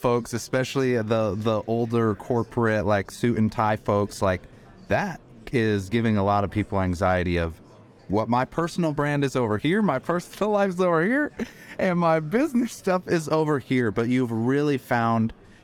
folks, especially the the older corporate like suit and tie folks, like that is giving a lot of people anxiety of what well, my personal brand is over here, my personal lives over here, and my business stuff is over here. But you've really found